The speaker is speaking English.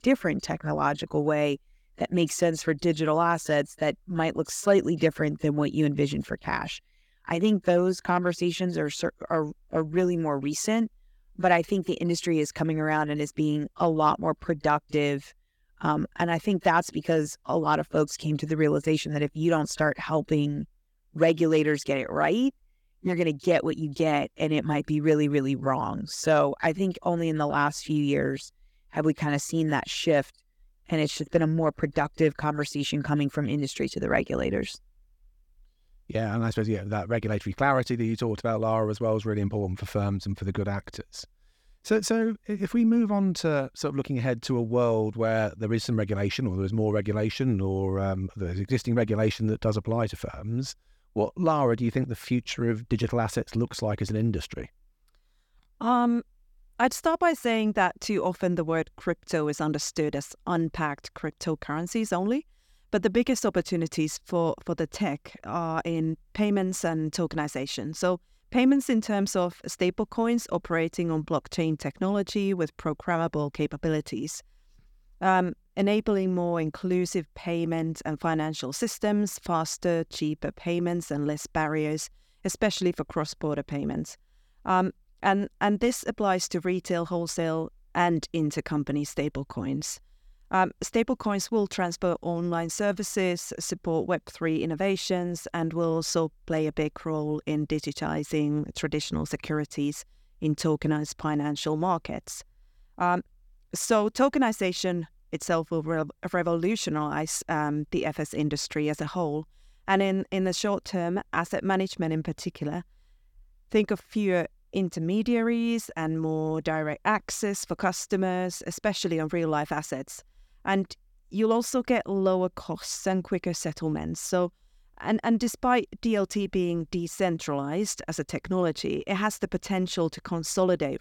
different technological way. That makes sense for digital assets that might look slightly different than what you envision for cash. I think those conversations are, are are really more recent, but I think the industry is coming around and is being a lot more productive. Um, and I think that's because a lot of folks came to the realization that if you don't start helping regulators get it right, you're going to get what you get and it might be really, really wrong. So I think only in the last few years have we kind of seen that shift. And it's just been a more productive conversation coming from industry to the regulators. Yeah, and I suppose yeah, that regulatory clarity that you talked about, Lara, as well, is really important for firms and for the good actors. So, so if we move on to sort of looking ahead to a world where there is some regulation or there is more regulation or um, there's existing regulation that does apply to firms, what well, Lara, do you think the future of digital assets looks like as an industry? Um. I'd start by saying that too often the word crypto is understood as unpacked cryptocurrencies only, but the biggest opportunities for for the tech are in payments and tokenization. So payments in terms of staple coins operating on blockchain technology with programmable capabilities, um, enabling more inclusive payment and financial systems, faster, cheaper payments, and less barriers, especially for cross-border payments. Um, and, and this applies to retail, wholesale, and intercompany stablecoins. Um, stablecoins will transfer online services, support Web three innovations, and will also play a big role in digitizing traditional securities in tokenized financial markets. Um, so, tokenization itself will re- revolutionize um, the FS industry as a whole, and in in the short term, asset management in particular. Think of fewer. Intermediaries and more direct access for customers, especially on real life assets. And you'll also get lower costs and quicker settlements. So, and, and despite DLT being decentralized as a technology, it has the potential to consolidate